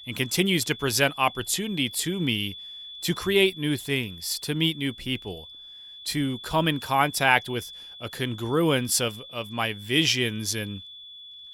and continues to present opportunity to me to create new things, to meet new people, to come in contact with a congruence of, of my visions and,